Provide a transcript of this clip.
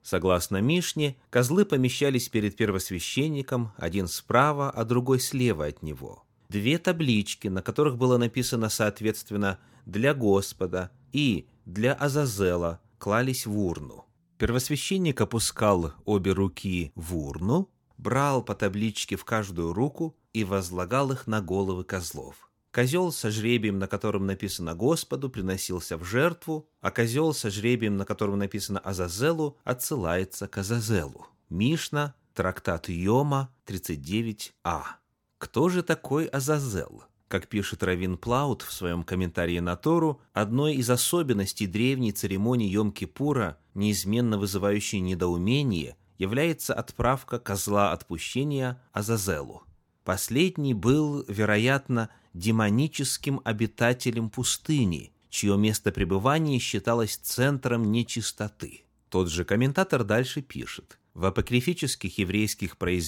Согласно Мишне, козлы помещались перед первосвященником, один справа, а другой слева от него. Две таблички, на которых было написано соответственно «для Господа» и «для Азазела», клались в урну. Первосвященник опускал обе руки в урну, брал по табличке в каждую руку и возлагал их на головы козлов. Козел со жребием, на котором написано Господу, приносился в жертву, а козел со жребием, на котором написано Азазелу, отсылается к Азазелу. Мишна, трактат Йома 39А. Кто же такой Азазел? Как пишет Равин Плаут в своем комментарии на Тору, одной из особенностей древней церемонии Йом Кипура, неизменно вызывающей недоумение, является отправка козла отпущения Азазелу. Последний был, вероятно, демоническим обитателем пустыни, чье место пребывания считалось центром нечистоты. Тот же комментатор дальше пишет: В апокрифических еврейских